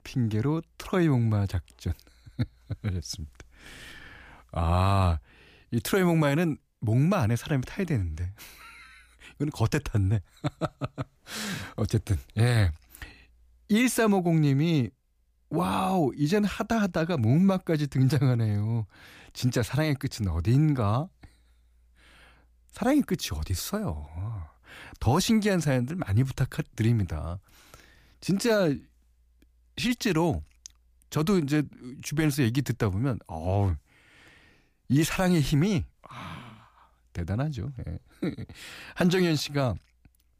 핑계로 트로이 목마 작전 하셨습니다. 아이 트로이 목마에는 목마 안에 사람이 타야 되는데 이건 겉에 탔네. 어쨌든 예. 1 3 5 0 님이 와우, 이젠 하다 하다가 문막까지 등장하네요. 진짜 사랑의 끝은 어디인가? 사랑의 끝이 어디 있어요? 더 신기한 사연들 많이 부탁드립니다. 진짜 실제로 저도 이제 주변에서 얘기 듣다 보면 어우. 이 사랑의 힘이 아, 대단하죠. 네. 한정현 씨가